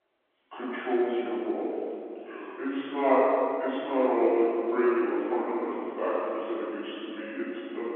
controls your wealth. Yeah, it's not. It's not all the regular fundamental factors that it used to be. It's the